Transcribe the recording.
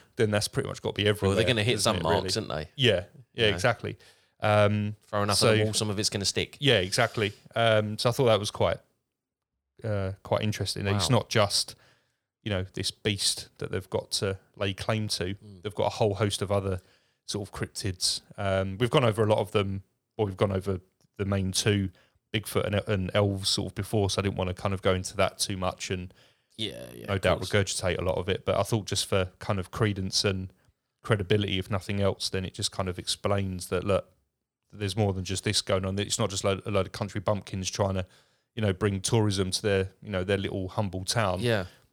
then that's pretty much gotta be everywhere. Well, they're gonna hit isn't some it, marks, aren't really? they? Yeah, yeah, yeah. exactly. Um, a enough. So, of some of it's gonna stick. Yeah, exactly. Um, so I thought that was quite, uh, quite interesting. Wow. It's not just, you know, this beast that they've got to lay claim to. Mm. They've got a whole host of other sort of cryptids. Um, we've gone over a lot of them, or we've gone over the main two. Bigfoot and, and elves sort of before, so I didn't want to kind of go into that too much, and yeah, yeah no doubt course. regurgitate a lot of it. But I thought just for kind of credence and credibility, if nothing else, then it just kind of explains that look, there's more than just this going on. It's not just like a load of country bumpkins trying to, you know, bring tourism to their, you know, their little humble town. Yeah,